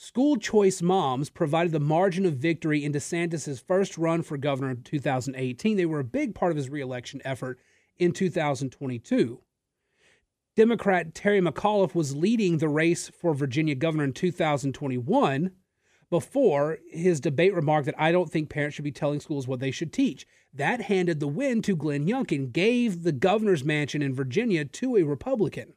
School choice moms provided the margin of victory in DeSantis' first run for governor in 2018. They were a big part of his reelection effort in 2022. Democrat Terry McAuliffe was leading the race for Virginia governor in 2021. Before, his debate remarked that I don't think parents should be telling schools what they should teach. That handed the win to Glenn Young and gave the governor's mansion in Virginia to a Republican.